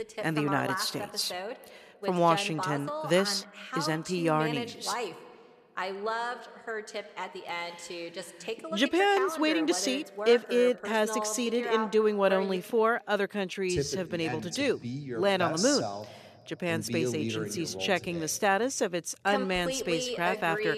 and the United States. From Washington, this is NPR News. Japan's waiting to see if it has succeeded in doing what only four other countries have been able to do land on the moon. Japan's space agency is checking the status of its unmanned spacecraft after